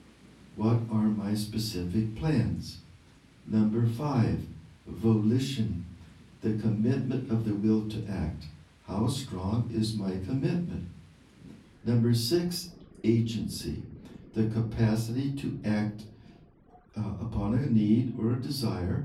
What are my specific plans? Number five, volition, the commitment of the will to act. How strong is my commitment? Number six, agency, the capacity to act uh, upon a need or a desire.